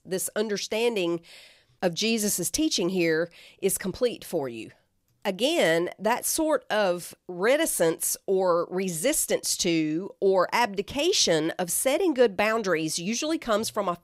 this understanding of jesus' teaching here is complete for you. again that sort of reticence or resistance to or abdication of setting good boundaries usually comes from a